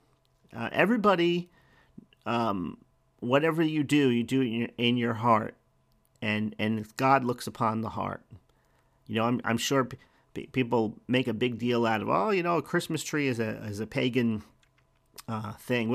Uh, everybody. Um, Whatever you do, you do it in your heart, and, and God looks upon the heart. You know, I'm, I'm sure pe- people make a big deal out of, oh, you know, a Christmas tree is a, is a pagan uh, thing.